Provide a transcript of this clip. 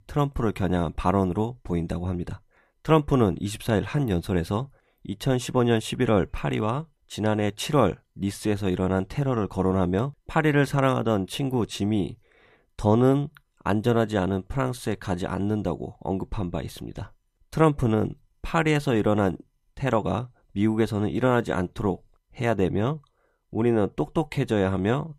트럼프를 겨냥한 발언으로 보인다고 합니다. 트럼프는 24일 한 연설에서 2015년 11월 파리와 지난해 7월 니스에서 일어난 테러를 거론하며 파리를 사랑하던 친구 짐이 더는 안전하지 않은 프랑스에 가지 않는다고 언급한 바 있습니다. 트럼프는 파리에서 일어난 테러가 미국에서는 일어나지 않도록 해야 되며 우리는 똑똑해져야 하며